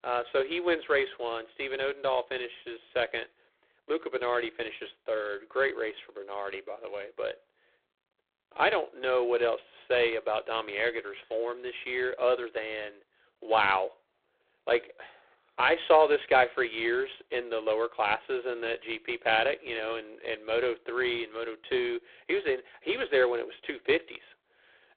so he wins race one. Steven Odendahl finishes second. Luca Bernardi finishes third. Great race for Bernardi, by the way. But I don't know what else to say about Dami Ergader's form this year other than wow. Like. I saw this guy for years in the lower classes in that GP paddock, you know, and in Moto Three and Moto Two. He was in he was there when it was two fifties.